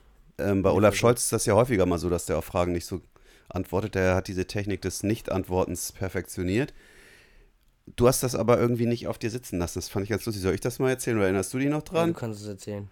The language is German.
Ähm, bei Olaf Scholz ist das ja häufiger mal so, dass der auf Fragen nicht so antwortet. Der hat diese Technik des Nicht-Antwortens perfektioniert. Du hast das aber irgendwie nicht auf dir sitzen lassen. Das fand ich ganz lustig. Soll ich das mal erzählen oder erinnerst du dich noch dran? Ja, du kannst es erzählen.